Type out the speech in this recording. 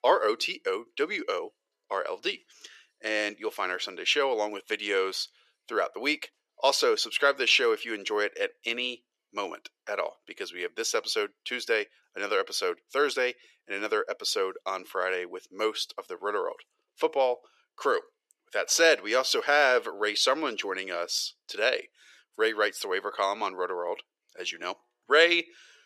R O T O W O R L D, and you'll find our Sunday show along with videos throughout the week. Also, subscribe to this show if you enjoy it at any moment at all, because we have this episode Tuesday, another episode Thursday, and another episode on Friday with most of the Roto-World football crew. With that said, we also have Ray Sumlin joining us today. Ray writes the waiver column on Rotorold. As you know, Ray,